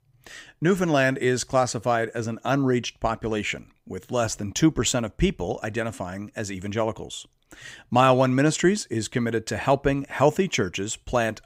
Newfoundland is classified as an unreached population, with less than 2% of people identifying as evangelicals. Mile One Ministries is committed to helping healthy churches plant